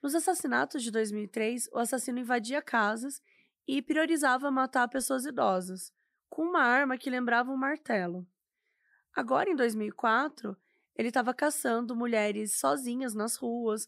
Nos assassinatos de 2003, o assassino invadia casas e priorizava matar pessoas idosas com uma arma que lembrava um martelo. Agora, em 2004, ele estava caçando mulheres sozinhas nas ruas,